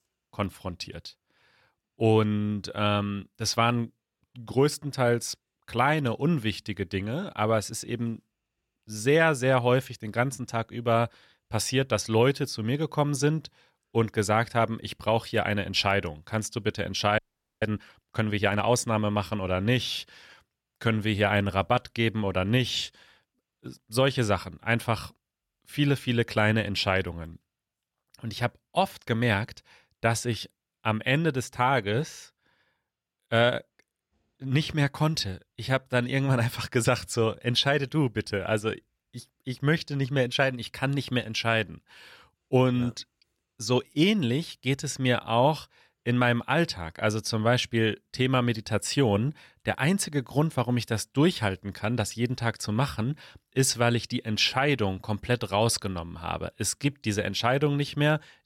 konfrontiert. Und ähm, das waren größtenteils Kleine, unwichtige Dinge, aber es ist eben sehr, sehr häufig den ganzen Tag über passiert, dass Leute zu mir gekommen sind und gesagt haben: Ich brauche hier eine Entscheidung. Kannst du bitte entscheiden, können wir hier eine Ausnahme machen oder nicht? Können wir hier einen Rabatt geben oder nicht? Solche Sachen, einfach viele, viele kleine Entscheidungen. Und ich habe oft gemerkt, dass ich am Ende des Tages, äh, nicht mehr konnte. Ich habe dann irgendwann einfach gesagt so entscheide du bitte. also ich ich möchte nicht mehr entscheiden, ich kann nicht mehr entscheiden. und ja. so ähnlich geht es mir auch in meinem Alltag, also zum Beispiel Thema Meditation. Der einzige Grund, warum ich das durchhalten kann, das jeden Tag zu machen, ist, weil ich die Entscheidung komplett rausgenommen habe. Es gibt diese Entscheidung nicht mehr.